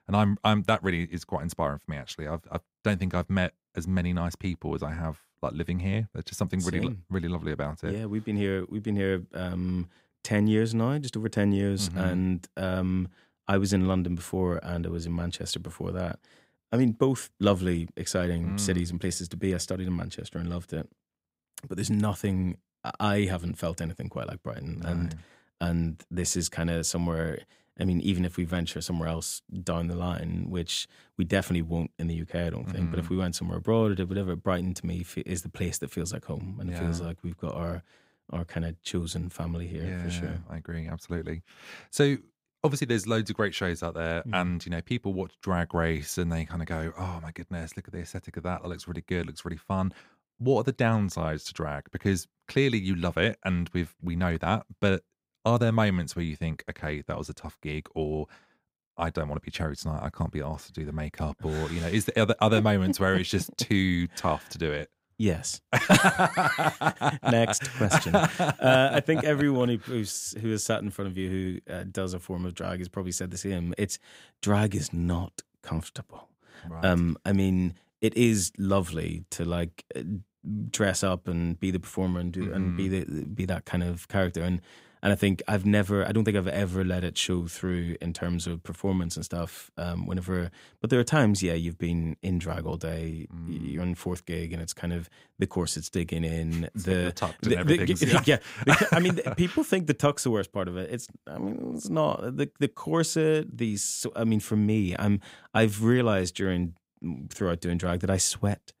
and I'm I'm that really is quite inspiring for me actually I've, I don't think I've met as many nice people as I have like living here there's just something really really lovely about it yeah we've been here we've been here um 10 years now just over 10 years mm-hmm. and um, i was in london before and i was in manchester before that i mean both lovely exciting mm. cities and places to be i studied in manchester and loved it but there's nothing i haven't felt anything quite like brighton and no. and this is kind of somewhere I mean, even if we venture somewhere else down the line, which we definitely won't in the UK, I don't mm-hmm. think. But if we went somewhere abroad or whatever, Brighton to me is the place that feels like home, and yeah. it feels like we've got our our kind of chosen family here yeah, for sure. I agree, absolutely. So obviously, there's loads of great shows out there, mm-hmm. and you know, people watch Drag Race and they kind of go, "Oh my goodness, look at the aesthetic of that! That looks really good, looks really fun." What are the downsides to drag? Because clearly you love it, and we we know that, but. Are there moments where you think, OK, that was a tough gig or I don't want to be cherry tonight. I can't be asked to do the makeup or, you know, is there other are there moments where it's just too tough to do it? Yes. Next question. Uh, I think everyone who's, who has sat in front of you who uh, does a form of drag has probably said this him. It's drag is not comfortable. Right. Um, I mean, it is lovely to like... Dress up and be the performer and do mm-hmm. and be the be that kind of character and and i think i've never i don 't think i've ever let it show through in terms of performance and stuff um whenever but there are times yeah you've been in drag all day mm-hmm. you 're in fourth gig and it's kind of the corset's digging in it's the like top yeah, yeah. i mean the, people think the tuck's the worst part of it it's i mean it's not the, the corset these i mean for me i'm i've realized during throughout doing drag that I sweat